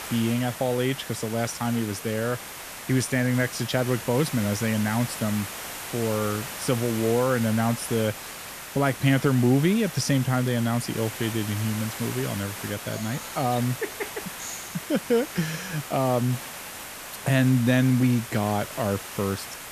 being at hall h because the last time he was there he was standing next to chadwick bozeman as they announced them for civil war and announced the black panther movie at the same time they announced the ill-fated inhumans movie i'll never forget that night um, um, and then we got our first